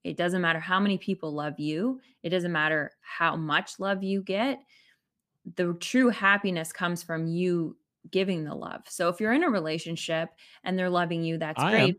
it doesn't matter how many people love you it doesn't matter how much love you get the true happiness comes from you Giving the love. So if you're in a relationship and they're loving you, that's great.